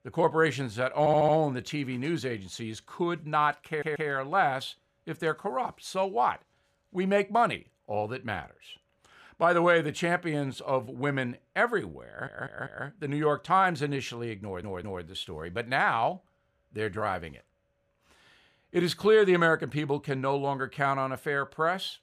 the corporations that own the TV news agencies could not care less if they're corrupt. So what? We make money, all that matters. By the way, the champions of women everywhere, the New York Times, initially ignored the story, but now they're driving it. It is clear the American people can no longer count on a fair press.